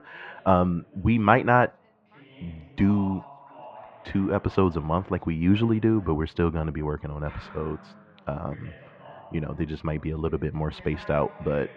Um we might not do two episodes a month like we usually do but we're still going to be working on episodes um you know they just might be a little bit more spaced out but